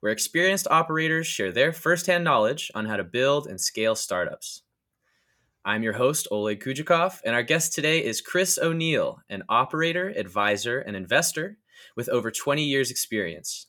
where experienced operators share their firsthand knowledge on how to build and scale startups. I'm your host, Oleg Kujikov, and our guest today is Chris O'Neill, an operator, advisor, and investor with over 20 years' experience.